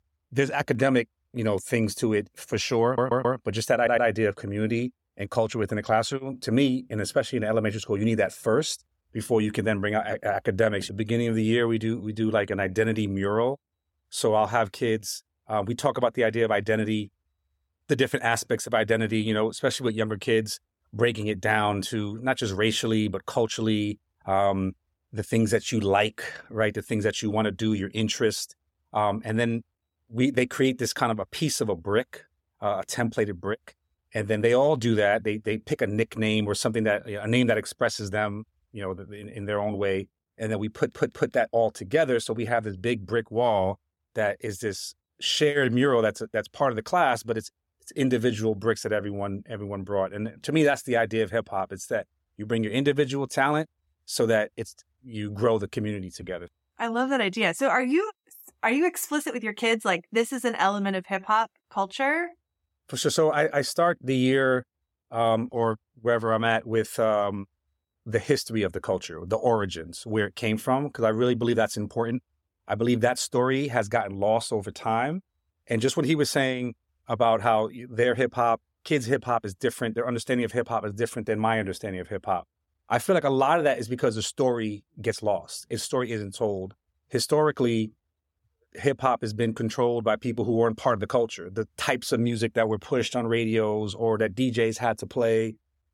there's academic you know things to it for sure but just that idea of community and culture within a classroom to me and especially in elementary school you need that first before you can then bring out a- academics at the beginning of the year we do we do like an identity mural so I'll have kids uh, we talk about the idea of identity the different aspects of identity you know especially with younger kids breaking it down to not just racially but culturally um, the things that you like right the things that you want to do your interest um, and then we, they create this kind of a piece of a brick, uh, a templated brick. And then they all do that. They, they pick a nickname or something that, a name that expresses them, you know, in, in their own way. And then we put that all together. So we have this big brick wall that is this shared mural that's, a, that's part of the class, but it's, it's individual bricks that everyone, everyone brought. And to me, that's the idea of hip hop. It's that you bring your individual talent so that it's, you grow the community together. I love that idea. So are you, are you explicit with your kids? Like, this is an element of hip hop culture? For sure. So, I, I start the year um, or wherever I'm at with um, the history of the culture, the origins, where it came from, because I really believe that's important. I believe that story has gotten lost over time. And just what he was saying about how their hip hop, kids' hip hop is different, their understanding of hip hop is different than my understanding of hip hop. I feel like a lot of that is because the story gets lost, its story isn't told. Historically, Hip hop has been controlled by people who weren't part of the culture. The types of music that were pushed on radios or that DJs had to play